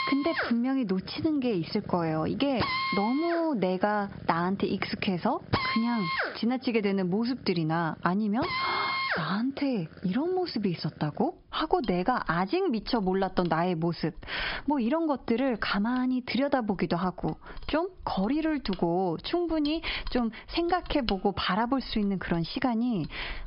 근데 분명히 놓치는 게 있을 거예요 이게 너무 내가 나한테 익숙해서 그냥 지나치게 되는 모습들이나 아니면 나한테 이런 모습이 있었다고 하고 내가 아직 미처 몰랐던 나의 모습 뭐 이런 것들을 가만히 들여다보기도 하고 좀 거리를 두고 충분히 좀 생각해보고 바라볼 수 있는 그런 시간이